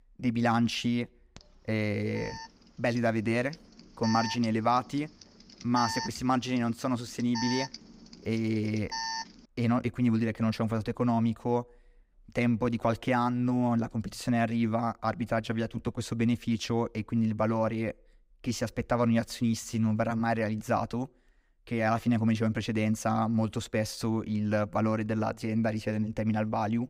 dei bilanci eh, belli da vedere, con margini elevati ma se questi margini non sono sostenibili e, e, non, e quindi vuol dire che non c'è un fattore economico tempo di qualche anno la competizione arriva arbitraggia via tutto questo beneficio e quindi il valore che si aspettavano gli azionisti non verrà mai realizzato che alla fine come dicevo in precedenza molto spesso il valore dell'azienda risiede nel terminal value